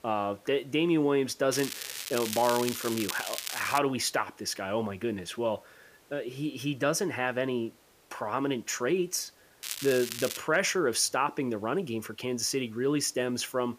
Uh, D- Damian Williams doesn't. You know, borrowing from you, how, how do we stop this guy? Oh my goodness! Well, uh, he he doesn't have any prominent traits. the The pressure of stopping the running game for Kansas City really stems from